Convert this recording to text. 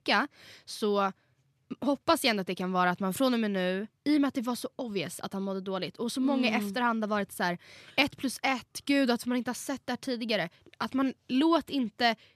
så hoppas jag ändå att det kan vara att man från och med nu, i och med att det var så obvious att han mådde dåligt och så många mm. efterhand har varit så här... 1 plus 1, gud att man inte har sett det här tidigare. att man Låt inte